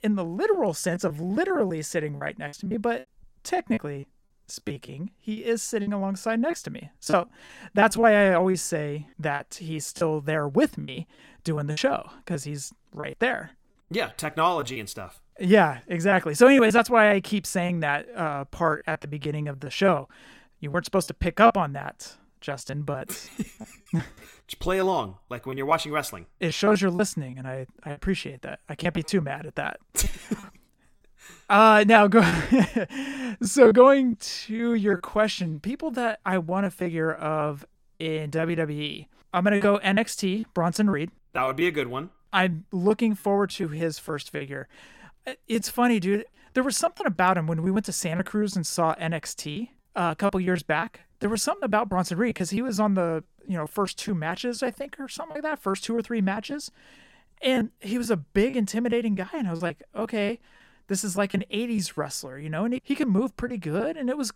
in the literal sense of literally sitting right next to me, but technically speaking, he is sitting alongside next to me. So that's why I always say that he's still there with me doing the show because he's right there. Yeah, technology and stuff. Yeah, exactly. So, anyways, that's why I keep saying that uh, part at the beginning of the show. You weren't supposed to pick up on that, Justin, but Just play along, like when you're watching wrestling. It shows you're listening, and I, I appreciate that. I can't be too mad at that. uh now go So going to your question, people that I want a figure of in WWE. I'm gonna go NXT, Bronson Reed. That would be a good one. I'm looking forward to his first figure. It's funny, dude. There was something about him when we went to Santa Cruz and saw NXT. Uh, a couple years back, there was something about Bronson Reed because he was on the you know first two matches I think or something like that, first two or three matches, and he was a big intimidating guy. And I was like, okay, this is like an '80s wrestler, you know, and he he can move pretty good. And it was